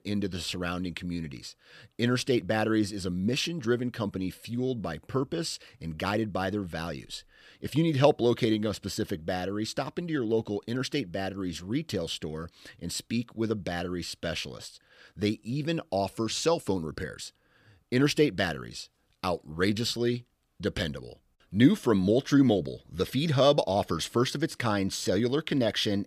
into the surrounding communities. Interstate Batteries is a mission driven company fueled by purpose and guided by their values. If you need help locating a specific battery, stop into your local Interstate Batteries retail store and speak with a battery specialist. They even offer cell phone repairs. Interstate Batteries, outrageously dependable. New from Moultrie Mobile, the feed hub offers first of its kind cellular connection